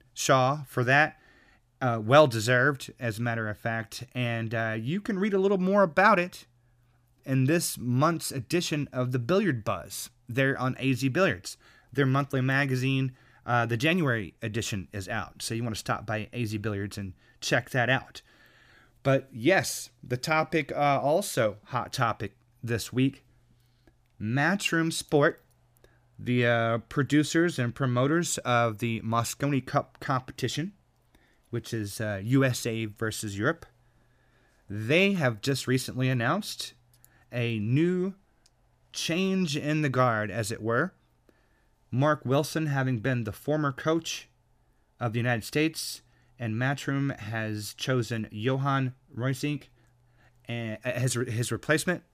Shaw for that. Uh, well deserved, as a matter of fact. And uh, you can read a little more about it in this month's edition of The Billiard Buzz they're on AZ Billiards, their monthly magazine. Uh, the January edition is out. So, you want to stop by AZ Billiards and check that out. But, yes, the topic, uh, also hot topic this week. Matchroom Sport, the uh, producers and promoters of the Moscone Cup competition, which is uh, USA versus Europe, they have just recently announced a new change in the guard, as it were. Mark Wilson, having been the former coach of the United States, and Matchroom has chosen Johan Reusink as his replacement,